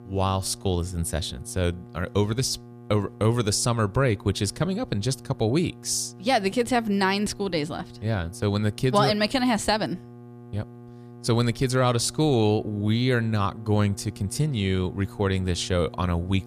while school is in session. So our, over this over, over the summer break, which is coming up in just a couple of weeks. Yeah. The kids have nine school days left. Yeah. So when the kids. Well, are, and McKenna has seven. So when the kids are out of school, we are not going to continue recording this show on a